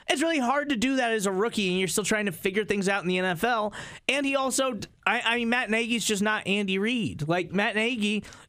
It's really hard to do that as a rookie, and you're still trying to figure things out in the NFL. And he also, I, I mean, Matt Nagy's just not Andy Reid. Like, Matt Nagy